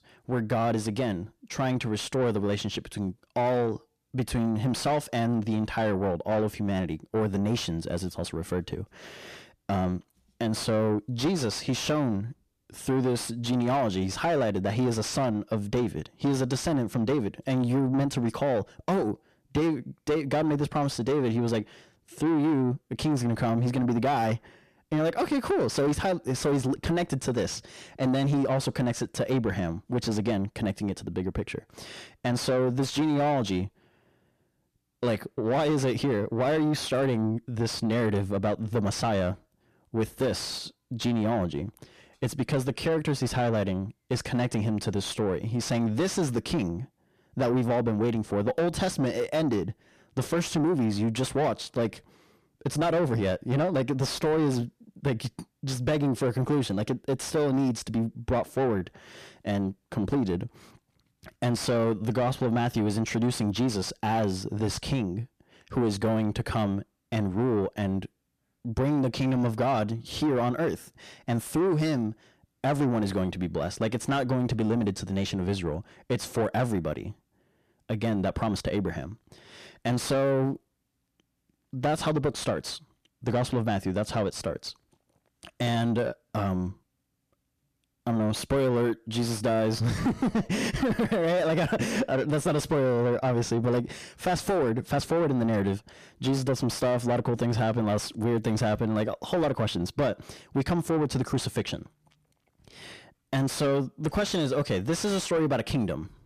where God is again trying to restore the relationship between, all, between himself and the entire world, all of humanity, or the nations, as it's also referred to. Um, and so Jesus, he's shown through this genealogy, he's highlighted that he is a son of David. He is a descendant from David. And you're meant to recall oh, Dave, Dave, God made this promise to David. He was like, through you, a king's gonna come, he's gonna be the guy. And you're like, okay, cool. So he's, high, so he's connected to this. And then he also connects it to Abraham, which is again connecting it to the bigger picture. And so this genealogy, like, why is it here? Why are you starting this narrative about the Messiah with this genealogy? It's because the characters he's highlighting is connecting him to this story. He's saying, this is the king that we've all been waiting for. The Old Testament, it ended. The first two movies you just watched, like, it's not over yet. You know, like, the story is. Like, just begging for a conclusion. Like, it, it still needs to be brought forward and completed. And so, the Gospel of Matthew is introducing Jesus as this king who is going to come and rule and bring the kingdom of God here on earth. And through him, everyone is going to be blessed. Like, it's not going to be limited to the nation of Israel, it's for everybody. Again, that promise to Abraham. And so, that's how the book starts. The Gospel of Matthew, that's how it starts. And um, I don't know. Spoiler alert: Jesus dies, right? Like, I don't, I don't, that's not a spoiler alert, obviously. But like, fast forward, fast forward in the narrative. Jesus does some stuff. A lot of cool things happen. lots of weird things happen. Like a whole lot of questions. But we come forward to the crucifixion. And so the question is: Okay, this is a story about a kingdom,